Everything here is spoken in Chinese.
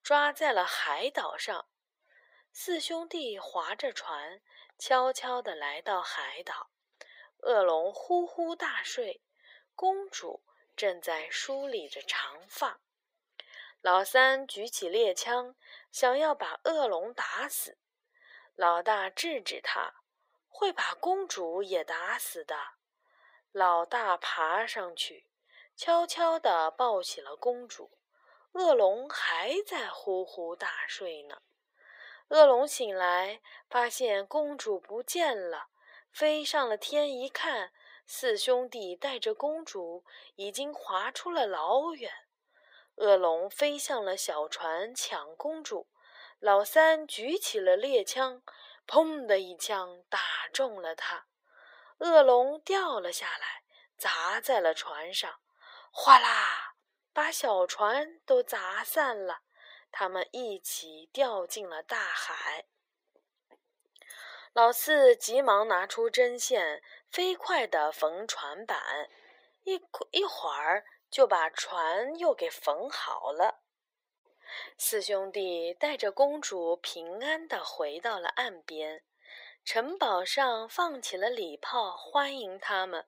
抓在了海岛上。”四兄弟划着船，悄悄地来到海岛。恶龙呼呼大睡，公主正在梳理着长发。老三举起猎枪，想要把恶龙打死。老大制止他：“会把公主也打死的。”老大爬上去，悄悄地抱起了公主。恶龙还在呼呼大睡呢。恶龙醒来，发现公主不见了，飞上了天，一看，四兄弟带着公主已经滑出了老远。恶龙飞向了小船抢公主，老三举起了猎枪，砰的一枪打中了他。恶龙掉了下来，砸在了船上，哗啦，把小船都砸散了。他们一起掉进了大海。老四急忙拿出针线，飞快地缝船板，一一会儿就把船又给缝好了。四兄弟带着公主平安地回到了岸边。城堡上放起了礼炮，欢迎他们